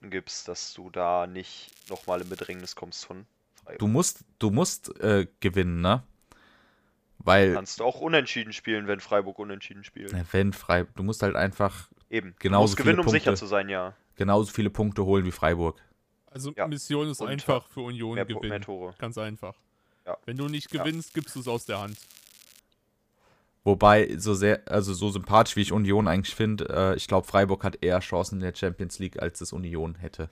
gibst, dass du da nicht noch mal in Bedrängnis kommst von freiburg. du musst du musst äh, gewinnen ne weil Dann kannst du auch unentschieden spielen wenn Freiburg unentschieden spielt wenn freiburg du musst halt einfach eben genauso du musst viele gewinnen, Punkte um sicher zu sein ja genauso viele Punkte holen wie Freiburg also ja. Mission ist Und einfach für Union gewinnen. ganz einfach ja. wenn du nicht gewinnst ja. gibst du es aus der Hand Wobei so sehr, also so sympathisch wie ich Union eigentlich finde. Äh, ich glaube Freiburg hat eher Chancen in der Champions League als das Union hätte.